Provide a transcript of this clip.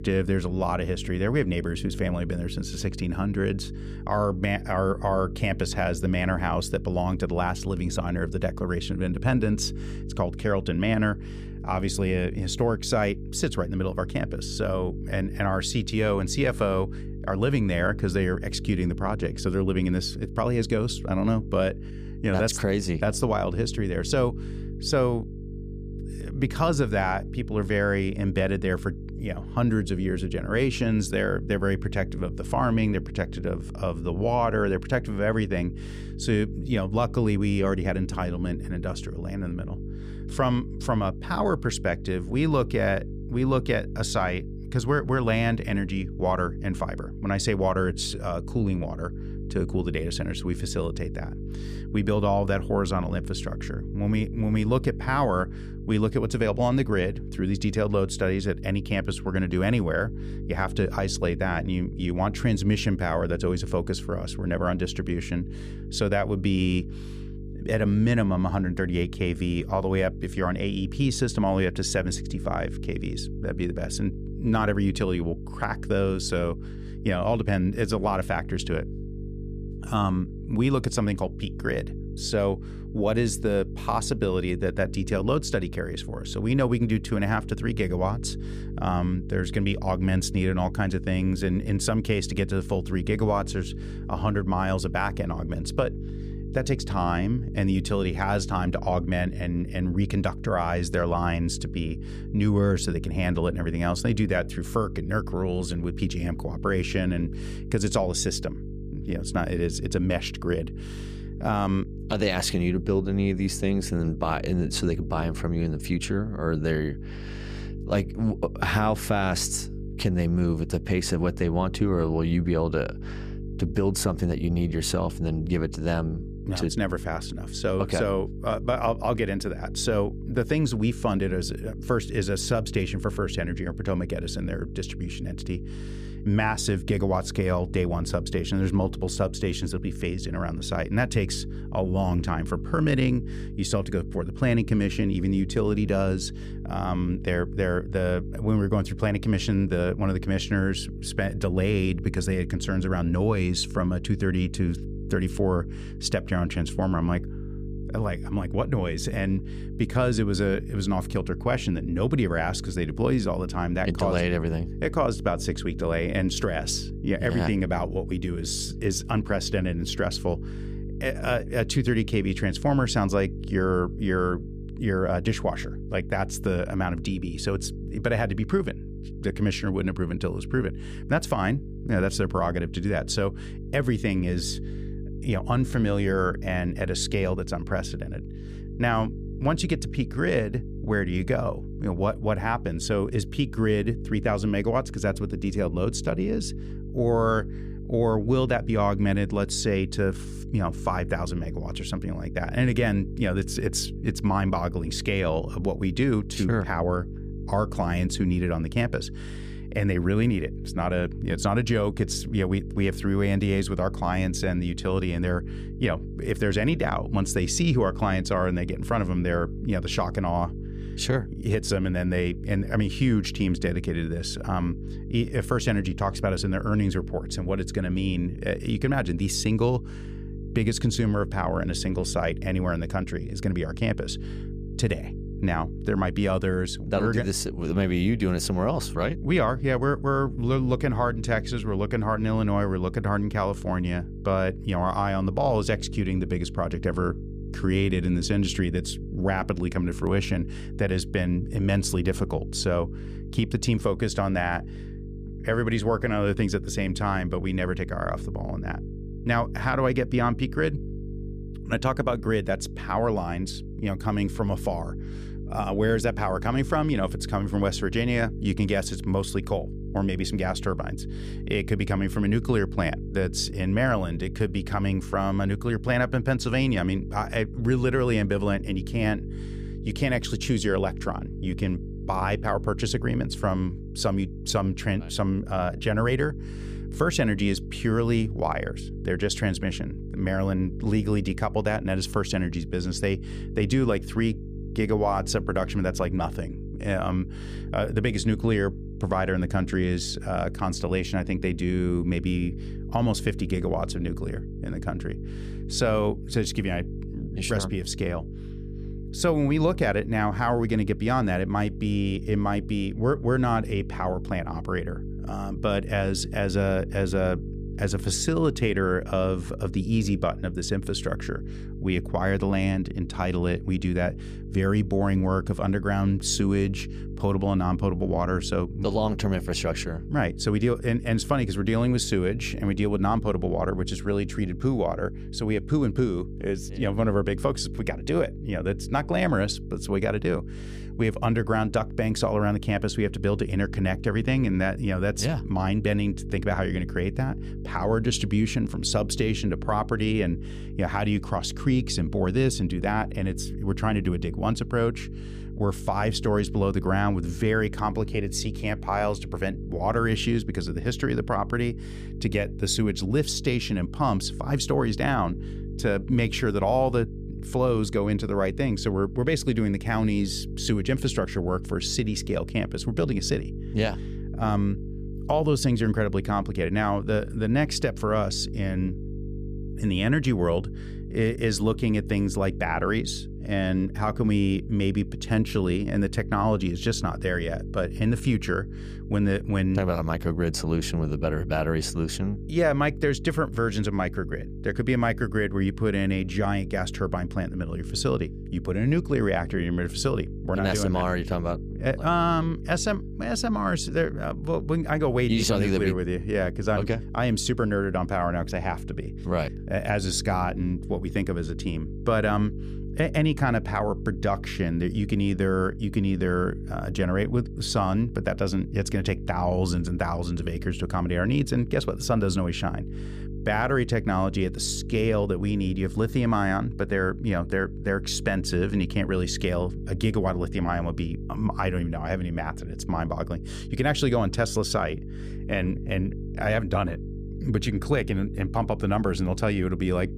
There's a lot of history there. We have neighbors whose family have been there since the 1600s. Our ma- our our campus has the manor house that belonged to the last living signer of the Declaration of Independence. It's called Carrollton Manor. Obviously, a historic site sits right in the middle of our campus. So and and our CTO and CFO are living there because they are executing the project. So they're living in this. It probably has ghosts. I don't know, but you know that's, that's crazy. That's the wild history there. So so because of that people are very embedded there for you know hundreds of years of generations they're they're very protective of the farming they're protective of of the water they're protective of everything so you know luckily we already had entitlement and industrial land in the middle from from a power perspective we look at we look at a site because we're, we're land energy water and fiber when I say water it's uh, cooling water. To cool the data center. So we facilitate that. We build all of that horizontal infrastructure. When we when we look at power, we look at what's available on the grid through these detailed load studies. At any campus, we're going to do anywhere. You have to isolate that, and you you want transmission power. That's always a focus for us. We're never on distribution, so that would be at a minimum 138 kV all the way up. If you're on AEP system, all the way up to 765 kVs. That'd be the best. And not every utility will crack those. So you know, all depend. There's a lot of factors to it. Um, we look at something called peak grid. So, what is the possibility that that detailed load study carries for us? So, we know we can do two and a half to three gigawatts. Um, there's going to be augments needed and all kinds of things. And in some case to get to the full three gigawatts, there's 100 miles of back end augments. But that takes time, and the utility has time to augment and, and reconductorize their lines to be newer so they can handle it and everything else. And they do that through FERC and NERC rules and with PGM cooperation, and because it's all a system. Yeah, you know, it's not. It is. It's a meshed grid. Um, are they asking you to build any of these things, and then buy, and so they can buy them from you in the future, or they're like, w- how fast can they move at the pace of what they want to, or will you be able to to build something that you need yourself and then give it to them? No, to, it's never fast enough. So, okay. so, uh, but I'll I'll get into that. So the things we funded as uh, first is a substation for First Energy or Potomac Edison, their distribution entity massive gigawatt scale day one substation there's multiple substations that will be phased in around the site and that takes a long time for permitting you still have to go before the planning commission even the utility does um they they the when we were going through planning commission the one of the commissioners spent delayed because they had concerns around noise from a 230 to 34 step down transformer I'm like like I'm like, what noise? And because it was a it was an off kilter question that nobody ever asked because they deploy these all the time. That it caused, delayed everything. It caused about six week delay and stress. Yeah, yeah, everything about what we do is is unprecedented and stressful. A, a 230 kV transformer sounds like your your your uh, dishwasher. Like that's the amount of dB. So it's but it had to be proven. The commissioner wouldn't approve until it was proven. And that's fine. Yeah, you know, that's their prerogative to do that. So everything is. You know, unfamiliar and at a scale that's unprecedented. Now, once you get to peak grid, where do you go? You know, what what happens? So, is peak grid three thousand megawatts because that's what the detailed load study is, or or will that be augmented? Let's say to f- you know five thousand megawatts or something like that. And again, you know, it's it's it's mind boggling scale of what we do to sure. power our clients who need it on the campus. And they really need it. It's not a you know, it's not a joke. It's yeah. You know, we we have three way NDAs with our clients and the utility. And they're you know if there's any doubt, once they see who our clients are and they get in front of them, they're you know the shock and awe, sure hits them. And then they and I mean huge teams dedicated to this. Um, First Energy talks about us in their earnings reports and what it's going to mean. Uh, you can imagine the single biggest consumer of power in a single site anywhere in the country is going to be our campus today. Now, there might be others that do gonna, this, maybe you doing it somewhere else, right? We are. Yeah, we're, we're, we're looking hard in Texas, we're looking hard in Illinois, we're looking hard in California, but, you know, our eye on the ball is executing the biggest project ever created in this industry that's rapidly coming to fruition that has been immensely difficult. So, keep the team focused on that. Everybody's working on other things at the same time, but we never take our eye off the ball on that. Now, how do I get beyond peak grid? When I talk about grid, that's power lines, you know, coming from afar. Uh, where is that power coming from? You know, if it's coming from West Virginia, you can guess it's mostly coal or maybe some gas turbines. It could be coming from a nuclear plant that's in Maryland. It could be coming from a nuclear plant up in Pennsylvania. I mean, we're literally ambivalent and you can't you can't actually choose your electron. You can buy power purchase agreements from some some trans, some uh, generator. First Energy is purely wires. They're just transmission. Maryland legally decoupled that and that is First Energy's business. They they do like three. Gigawatts of production—that's but that's like nothing. Um, uh, the biggest nuclear provider in the country is uh, Constellation. I think they do maybe almost fifty gigawatts of nuclear in the country. So, so just to give you a recipe sure. of scale. So, when we look at it now, how are we going to get beyond that? It might be. It might be. We're, we're not a power plant operator, um, but as as a as a as a facilitator of of the easy button of this infrastructure, we acquire the land, entitle it. We do that. Very boring work of underground sewage, potable and non potable water. So, the long term infrastructure. Right. So, we deal, and and it's funny because we're dealing with sewage and we deal with non potable water, which is really treated poo water. So, we have poo and poo is, you know, one of our big focuses. We got to do it. You know, that's not glamorous, but that's what we got to do. We have underground duct banks all around the campus. We have to build to interconnect everything. And that, you know, that's mind bending to think about how you're going to create that. Power distribution from substation to property and, you know, how do you cross creeks and bore this and do that? And it's, we're trying to do a dig. Once approach, we're five stories below the ground with very complicated sea camp piles to prevent water issues because of the history of the property. To get the sewage lift station and pumps five stories down to make sure that all the flows go into the right thing. So we're, we're basically doing the county's sewage infrastructure work for a city scale campus. We're building a city. Yeah, um, all those things are incredibly complicated. Now the the next step for us in in the energy world. Is looking at things like batteries and how can we maybe potentially and the technology is just not there yet, but in the future when the when talk about a microgrid solution with a better battery solution. Yeah, Mike. There's different versions of microgrid. There could be a microgrid where you put in a giant gas turbine plant in the middle of your facility. You put in a nuclear reactor in your middle of your facility. We're in not SMR. Doing that. Are you talking about like- uh, um, SM SMRs? There. Uh, well, I go way you deep like be- with you. Yeah, because I'm okay. I am super nerded on power now because I have to be right uh, as is Scott and what we think of as a team. But um any kind of power production that you can either you can either uh, generate with sun, but that doesn't it's gonna take thousands and thousands of acres to accommodate our needs. And guess what? The sun doesn't always shine. Battery technology at the scale that we need, you have lithium ion, but they're, you know, they're they're expensive and you can't really scale a gigawatt of lithium ion would be um, I don't even know. I haven't even math it. it's mind boggling. You can actually go on Tesla site and and I haven't done it. But you can click and and pump up the numbers and they'll tell you it'll be like